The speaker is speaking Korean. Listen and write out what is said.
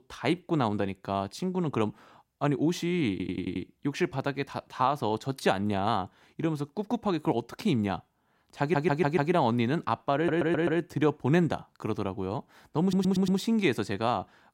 입고 나온다니까 친구는 그럼 아니 옷이 욕실 바닥에 다 닿아서 젖지 않냐 이러면서 꿉꿉하게 그걸 어떻게 입냐 자기랑 언니는 아빠를 들여보낸다 그러더라고요 너무 신기해서 제가